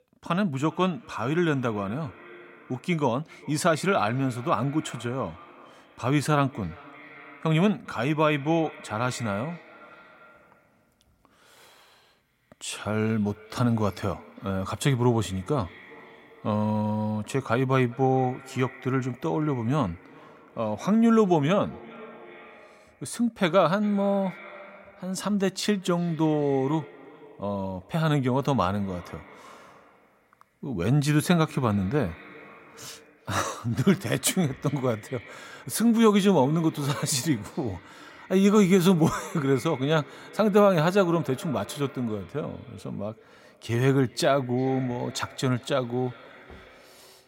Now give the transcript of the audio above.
판은 무조건 바위를 낸다고 하네요. 웃긴 건이 사실을 알면서도 안 고쳐져요. 바위사랑꾼. 형님은 가위바위보 잘하시나요? 잘못 하는 것 같아요. 갑자기 물어보시니까, 어, 제 가위바위보 기억들을 좀 떠올려보면, 어, 확률로 보면, 승패가 한 뭐, 한 3대7 정도로, 어, 패하는 경우가 더 많은 것 같아요. 왠지도 생각해 봤는데, 늘 대충 했던 것 같아요. 승부욕이 좀 없는 것도 사실이고, 아, 이거, 이게 서뭐요 그래서 그냥 상대방이 하자 그러면 대충 맞춰졌던 것 같아요. 그래서 막 계획을 짜고, 뭐 작전을 짜고,